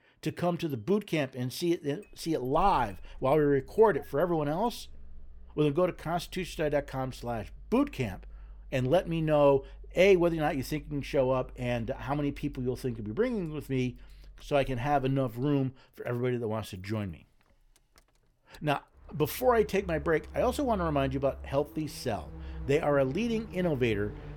to come to the boot camp and see it see it live while we record it for everyone else well then go to constitutionstudy.com slash boot camp and let me know a, whether or not you think you can show up, and how many people you'll think you'll be bringing with me, so I can have enough room for everybody that wants to join me. Now, before I take my break, I also want to remind you about Healthy Cell. They are a leading innovator